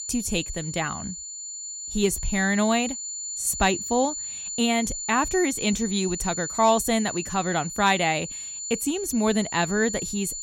to take them down. He is paranoid. Spiteful, and after his interview with Tucker Carlson that we covered on Friday, it seems more than ever that he's